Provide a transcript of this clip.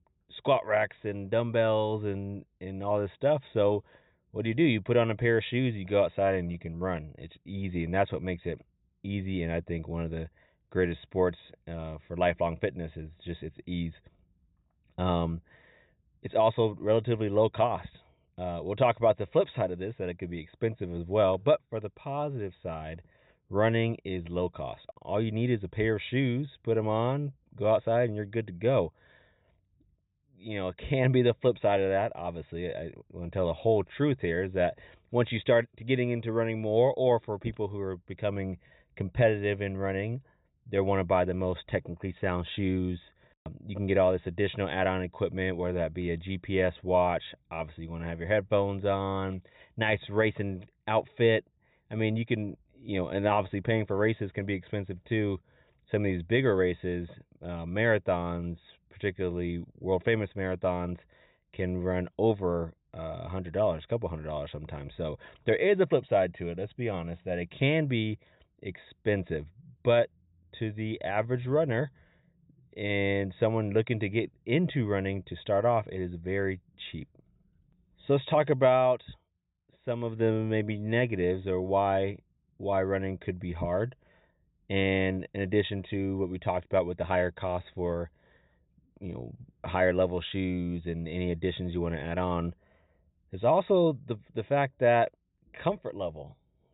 squat racks and dumbbells and and all this stuff. so what do you do? you put on a pair of shoes, you go outside and you can run. It's easy and that's what makes it easy and I think one of the greatest sports uh, for lifelong fitness is just its ease. Um, it's also relatively low cost. Uh, we'll talk about the flip side of this that it could be expensive as well. but for the positive side, running is low cost. All you need is a pair of shoes, put them on, go outside and you're good to go. You Know it can be the flip side of that. Obviously, I want to tell the whole truth here is that once you start to getting into running more, or for people who are becoming competitive in running, they want to buy the most technically sound shoes. You can get all this additional add on equipment, whether that be a GPS watch. Obviously, you want to have your headphones on, nice racing outfit. I mean, you can, you know, and obviously, paying for races can be expensive too some of these bigger races uh, marathons particularly world famous marathons can run over a uh, hundred dollars a couple hundred dollars sometimes so there is a flip side to it let's be honest that it can be expensive but to the average runner and someone looking to get into running to start off it is very cheap so let's talk about some of the maybe negatives or why why running could be hard and in addition to what we talked about with the higher cost for you know higher level shoes and any additions you want to add on there's also the, the fact that comfort level